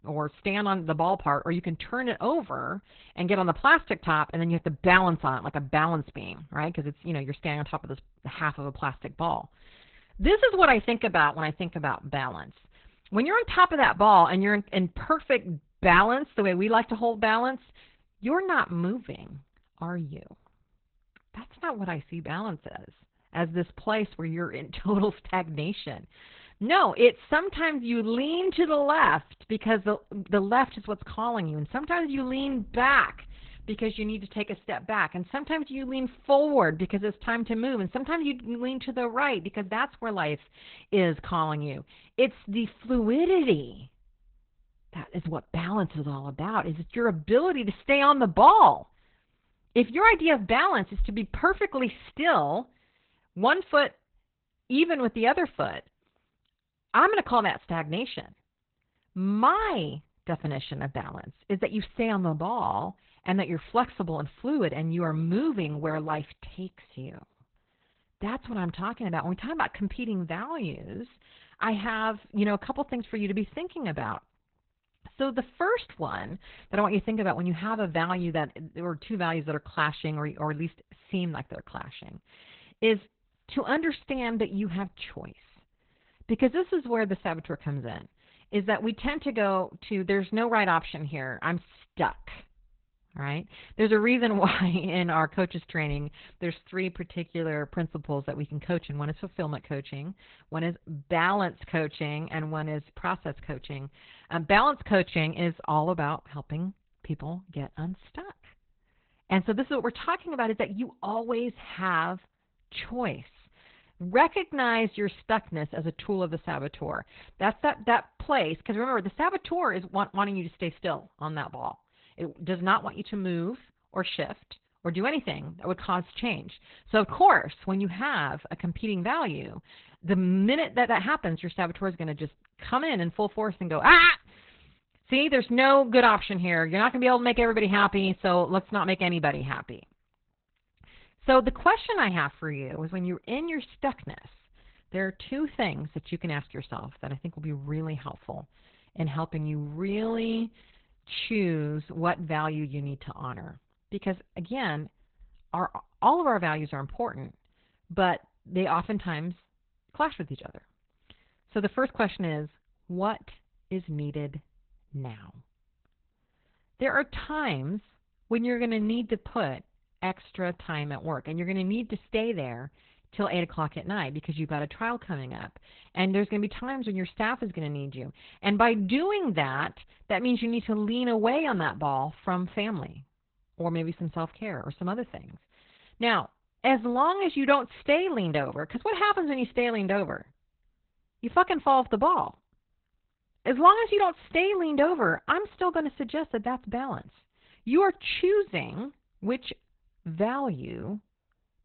or stand on the ball part, or you can turn it over and get on the plastic top, and then you have to balance on it like a balance beam, right? Because it's, you know, you're standing on top of this half of a plastic ball. This is what I think about when I think about balance. When you're on top of that ball and you're in, in perfect balance, the way we like to hold balance, you're not moving, are you? That's not what I see balance as. As this place where you're in total stagnation. No, it's sometimes you lean to the left because the the left is what's calling you. And sometimes you lean back because you need to take a step back. And sometimes you lean forward because it's time to move. And sometimes you lean to the right because that's where life is calling you. It's the fluidity that is what balance is all about. Is it your ability to stay on the ball? If your idea of balance is to be perfectly still one foot even with the other foot i'm going to call that stagnation my definition of balance is that you stay on the ball and that you're flexible and fluid and you are moving where life takes you that's what i'm talking about when we talk about competing values i have you know a couple things for you to be thinking about so the first one that i want you to think about when you have a value that or two values that are clashing or, or at least seem like they're clashing is to understand that you have choice. Because this is where the saboteur comes in, is that we tend to go to there's no right option here, I'm stuck. All right? There's a reason why in our coaches training, there's three particular principles that we can coach. And one is fulfillment coaching, one is balance coaching, and one is process coaching. Um, balance coaching is all about helping people get unstuck. And so this is what we're talking about is that you always have Choice. Recognize your stuckness as a tool of the saboteur. That's that, that place. Because remember, the saboteur is want, wanting you to stay still on that ball. It does not want you to move or shift or do anything that would cause change. So, of course, when you have a competing value, the minute that that happens, your saboteur is going to just come in in full force and go, ah, see, there's no good option here. You're not going to be able to make everybody happy. So, let's not make anybody happy. So, the question I have for you is when you're in your stuckness, there are two things that you can ask yourself that I think will be really helpful in helping you really choose what value you need to honor. Because, again, our, all of our values are important, but they oftentimes clash with each other. So, the first question is what is needed now? There are times when you're going to need to put Extra time at work, and you're going to need to stay there till eight o'clock at night because you've got a trial coming up. And there's going to be times when your staff is going to need you. And by doing that, that means you need to lean away on that ball from family or maybe some self care or some other things. Now, as long as you don't stay leaned over, because what happens when you stay leaned over? You fucking fall off the ball. As long as you don't stay leaned over, I'm still going to suggest that that's balance. You are choosing which value